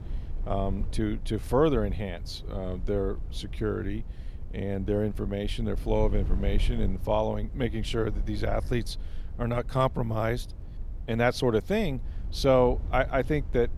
um, to, to further enhance uh, their security and their information, their flow of information, and the following making sure that these athletes are not compromised. And that sort of thing. So I, I think that